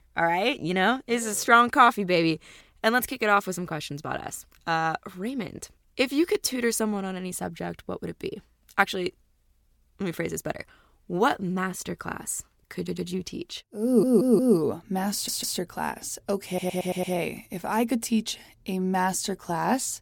all right? You know? This is a strong coffee baby. And let's kick it off with some questions about us. Uh Raymond, if you could tutor someone on any subject, what would it be? Actually, let me phrase this better. What master class could you teach? Ooh, master class. Okay. If I could teach a master class